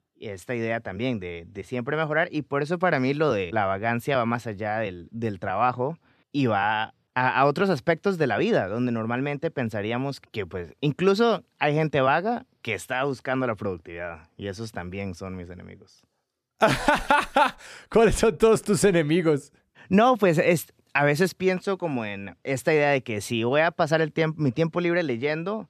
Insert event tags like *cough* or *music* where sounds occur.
Y esta idea también de, de siempre mejorar, y por eso para mí lo de la vagancia va más allá del, del trabajo y va a otros aspectos de la vida, donde normalmente pensaríamos que pues incluso hay gente vaga que está buscando la productividad y esos también son mis enemigos. *laughs* ¿Cuáles son todos tus enemigos? No, pues es, a veces pienso como en esta idea de que si voy a pasar el tiempo mi tiempo libre leyendo,